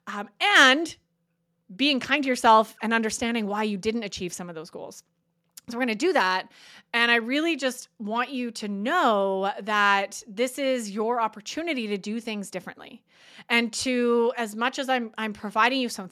um, and being kind to yourself and understanding why you didn't achieve some of those goals. So we're going to do that. And I really just want you to know that this is your opportunity to do things differently. And to, as much as I'm, I'm providing you